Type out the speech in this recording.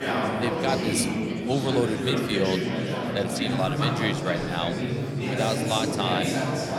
they've got this overloaded midfield that's seen a lot of injuries right now. Without Zlatan,